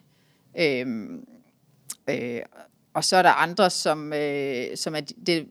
Øh, øh, og så er der andre, som, øh, som er det,